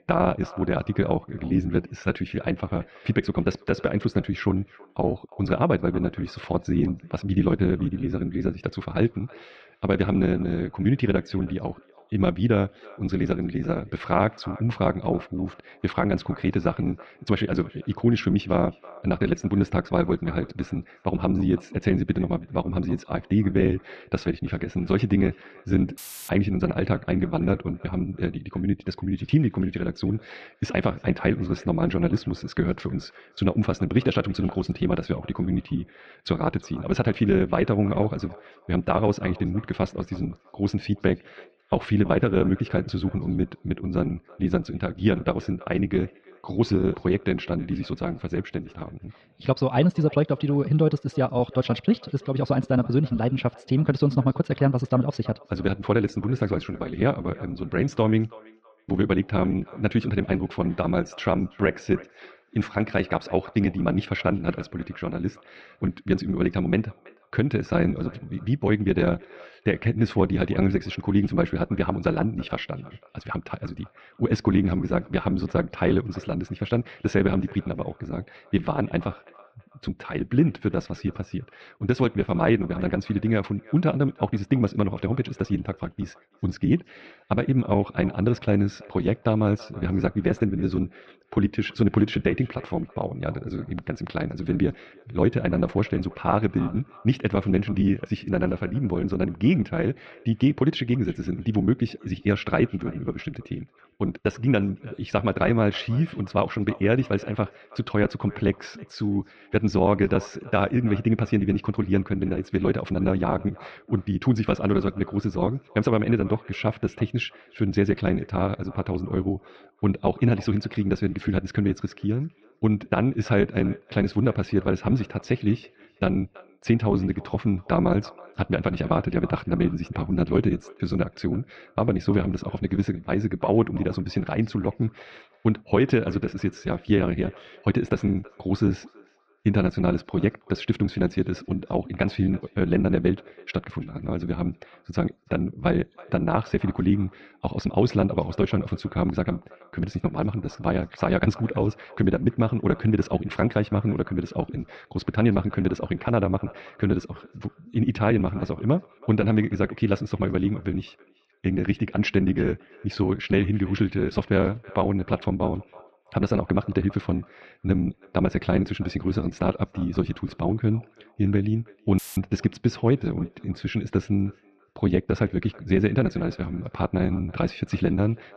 da ist, wo der Artikel auch gelesen wird, ist es natürlich viel einfacher, Feedback zu bekommen. Das, das beeinflusst natürlich schon auch unsere Arbeit, weil wir natürlich sofort sehen, was, wie die Leute, wie die Leserinnen und Leser sich dazu verhalten. Aber wir haben eine, eine Community-Redaktion, die auch immer wieder unsere Leserinnen und Leser befragt, zu Umfragen aufruft. Wir fragen ganz konkrete Sachen. Zum Beispiel, also ikonisch für mich war, nach der letzten Bundestagswahl wollten wir halt wissen, warum haben Sie jetzt, erzählen Sie bitte nochmal, warum haben Sie jetzt AfD gewählt? Das werde ich nie vergessen. Solche Dinge sind eigentlich in unseren Alltag eingewandert und wir haben äh, die, die Community, das Community Team, die Community Redaktion, ist einfach ein Teil unseres normalen Journalismus. Es gehört für uns zu einer umfassenden Berichterstattung zu einem großen Thema, dass wir auch die Community zur Rate ziehen. Aber es hat halt viele Weiterungen auch. Also wir haben daraus eigentlich den Mut gefasst, aus diesem großen Feedback auch viele weitere Möglichkeiten zu suchen, um mit, mit unseren Lesern zu interagieren. Und daraus sind einige große Projekte entstanden, die sich sozusagen verselbstständigt haben. Ich glaube so eines dieser Projekte auf die du hindeutest ist ja auch Deutschland spricht ist glaube ich auch so eins deiner persönlichen Leidenschaftsthemen könntest du uns noch mal kurz erklären was es damit auf sich hat Also wir hatten vor der letzten Bundestagswahl schon eine Weile her aber ähm, so ein Brainstorming wo wir überlegt haben natürlich unter dem Eindruck von damals Trump Brexit in Frankreich gab es auch Dinge die man nicht verstanden hat als Politikjournalist und wir uns überlegt haben Moment könnte es sein, also wie, wie beugen wir der der Erkenntnis vor, die halt die angelsächsischen Kollegen zum Beispiel hatten, wir haben unser Land nicht verstanden. Also wir haben, te- also die US-Kollegen haben gesagt, wir haben sozusagen Teile unseres Landes nicht verstanden. Dasselbe haben die Briten aber auch gesagt. Wir waren einfach zum Teil blind für das, was hier passiert. Und das wollten wir vermeiden und wir haben dann ganz viele Dinge erfunden, unter anderem auch dieses Ding, was immer noch auf der Homepage ist, dass jeden Tag fragt, wie es uns geht aber eben auch ein anderes kleines Projekt damals wir haben gesagt wie wäre es denn wenn wir so ein politisch so eine politische Dating Plattform bauen ja also eben ganz im Kleinen also wenn wir Leute einander vorstellen so Paare bilden nicht etwa von Menschen die sich ineinander verlieben wollen sondern im Gegenteil die ge- politische Gegensätze sind und die womöglich sich eher streiten würden über bestimmte Themen und das ging dann, ich sag mal, dreimal schief und es war auch schon beerdigt, weil es einfach zu teuer, zu komplex, zu, wir hatten Sorge, dass da irgendwelche Dinge passieren, die wir nicht kontrollieren können, wenn da jetzt wir Leute aufeinander jagen und die tun sich was an oder so hatten wir große Sorgen. Wir haben es aber am Ende dann doch geschafft, das technisch für einen sehr, sehr kleinen Etat, also ein paar tausend Euro, und auch inhaltlich so hinzukriegen, dass wir ein Gefühl hatten, das können wir jetzt riskieren. Und dann ist halt ein Kleines Wunder passiert, weil es haben sich tatsächlich dann Zehntausende getroffen. Damals hatten wir einfach nicht erwartet. Ja, wir dachten, da melden sich ein paar hundert Leute jetzt für so eine Aktion. War aber nicht so. Wir haben das auch auf eine gewisse Weise gebaut, um die da so ein bisschen reinzulocken. Und heute, also das ist jetzt ja vier Jahre her, heute ist das ein großes internationales Projekt, das stiftungsfinanziert ist und auch in ganz vielen äh, Ländern der Welt. Stattgefunden haben. Also wir haben sozusagen dann, weil danach sehr viele Kollegen auch aus dem Ausland, aber auch aus Deutschland auf uns zukamen, gesagt haben, können wir das nicht nochmal machen? Das war ja, sah ja ganz gut aus. Können wir da mitmachen oder können wir das auch in Frankreich machen oder können wir das auch in Großbritannien machen? Können wir das auch in Kanada machen? Können wir das auch in Italien machen? Was auch immer? Und dann haben wir gesagt, okay, lass uns doch mal überlegen, ob wir nicht irgendeine richtig anständige nicht so schnell hingehuschelte Software bauen, eine Plattform bauen. Haben das dann auch gemacht mit der Hilfe von einem damals sehr kleinen, inzwischen ein bisschen größeren Startup, die solche Tools bauen können hier in Berlin. Und das gibt's bis heute. Und inzwischen ist das ein Projekt, das halt wirklich sehr, sehr international ist. Wir haben Partner in 30, 40 Ländern.